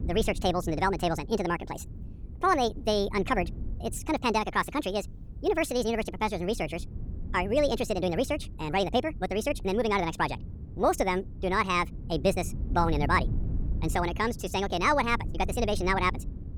the research tables and the development tables and into the marketplace the problem they, they uncovered it's kind of pandemic across the country is universities and university professors and researchers are really interested in doing the research and writing the paper but the research and then moving on to the next project most of them do not have a business bone in their body and so when it comes to saying okay now what happens you've got this innovation now what happens